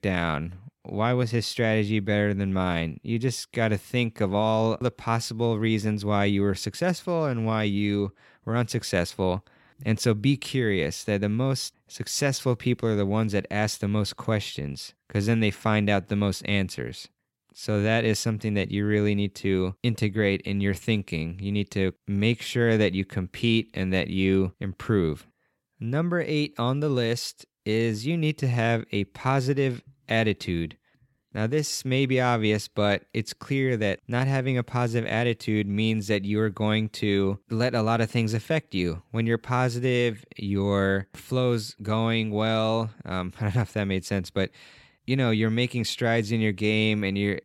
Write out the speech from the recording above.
down? Why was his strategy better than mine? You just got to think of all the possible reasons why you were successful and why you were unsuccessful. And so be curious that the most successful people are the ones that ask the most questions because then they find out the most answers. So, that is something that you really need to integrate in your thinking. You need to make sure that you compete and that you improve. Number eight on the list is you need to have a positive attitude. Now, this may be obvious, but it's clear that not having a positive attitude means that you're going to let a lot of things affect you. When you're positive, your flow's going well. Um, I don't know if that made sense, but. You know, you're making strides in your game and you're